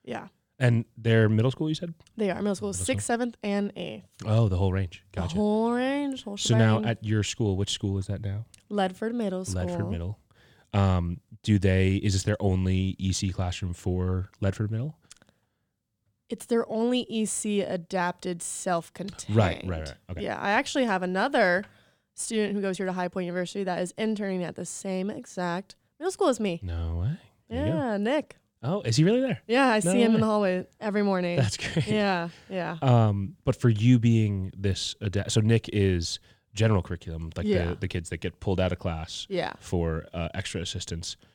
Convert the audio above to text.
yeah. And they're middle school. You said they are middle school, sixth, seventh, and eighth. Oh, the whole range. Gotcha. The whole range. Whole so I now at your school, which school is that now? Ledford Middle School. Ledford Middle. Um. Do they? Is this their only EC classroom for Ledford Middle? It's their only EC adapted self-contained. Right, right. Right. Okay. Yeah. I actually have another student who goes here to High Point University that is interning at the same exact middle school as me. No way. There yeah, Nick. Oh, is he really there? Yeah, I no see no him way. in the hallway every morning. That's great. Yeah. Yeah. Um. But for you being this adapted, so Nick is general curriculum like yeah. the, the kids that get pulled out of class yeah. for uh, extra assistance